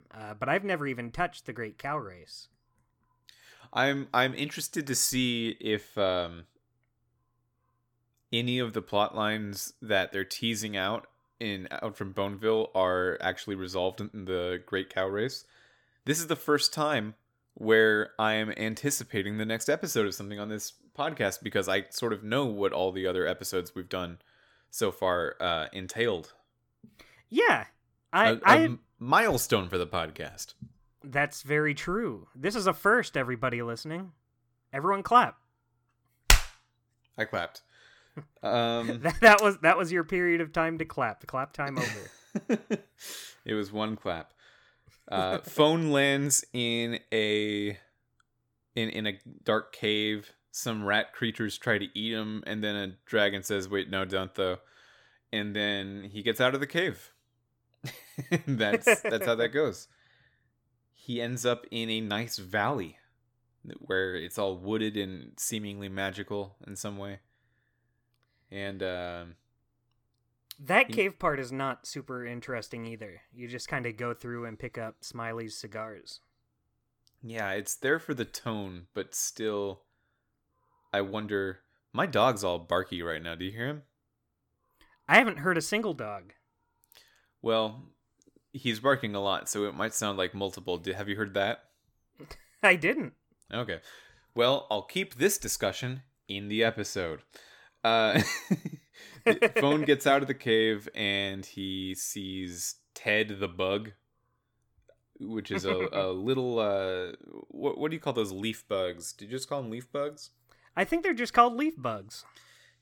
uh, but i've never even touched the great cow race i'm i'm interested to see if um any of the plot lines that they're teasing out in out from boneville are actually resolved in the great cow race this is the first time where i am anticipating the next episode of something on this podcast because I sort of know what all the other episodes we've done so far uh, entailed yeah I am milestone for the podcast that's very true this is a first everybody listening everyone clap I clapped um that, that was that was your period of time to clap the clap time over it was one clap uh, phone lens in a in in a dark cave some rat creatures try to eat him and then a dragon says wait no don't though and then he gets out of the cave that's that's how that goes he ends up in a nice valley where it's all wooded and seemingly magical in some way and um, that he... cave part is not super interesting either you just kind of go through and pick up smiley's cigars. yeah it's there for the tone but still. I wonder, my dog's all barky right now. Do you hear him? I haven't heard a single dog. Well, he's barking a lot, so it might sound like multiple. Have you heard that? I didn't. Okay. Well, I'll keep this discussion in the episode. Uh, the phone gets out of the cave and he sees Ted the bug, which is a, a little uh, what, what do you call those leaf bugs? Did you just call them leaf bugs? I think they're just called leaf bugs.